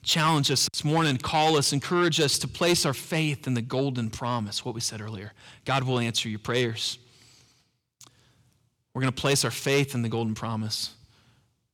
Challenge us this morning. Call us, encourage us to place our faith in the golden promise, what we said earlier. God will answer your prayers. We're going to place our faith in the golden promise.